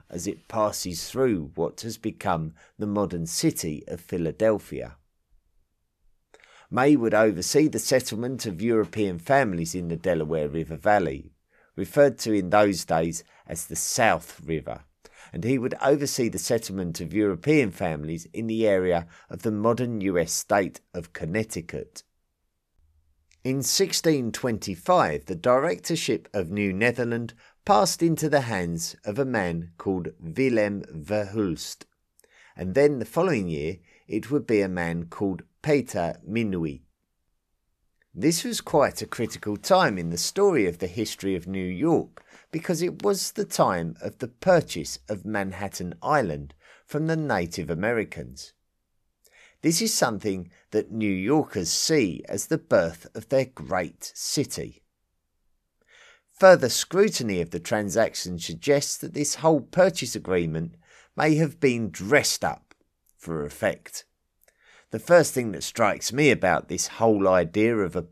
as it passes through what has become the modern city of philadelphia. may would oversee the settlement of european families in the delaware river valley referred to in those days as the south river. And he would oversee the settlement of European families in the area of the modern U.S. state of Connecticut. In 1625, the directorship of New Netherland passed into the hands of a man called Willem Verhulst, and then the following year it would be a man called Peter Minuit. This was quite a critical time in the story of the history of New York. Because it was the time of the purchase of Manhattan Island from the Native Americans. This is something that New Yorkers see as the birth of their great city. Further scrutiny of the transaction suggests that this whole purchase agreement may have been dressed up for effect. The first thing that strikes me about this whole idea of a